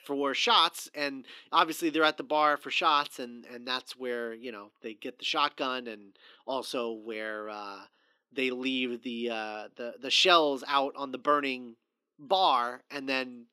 uh for shots and obviously they're at the bar for shots and and that's where you know they get the shotgun and also where uh they leave the uh the the shells out on the burning bar and then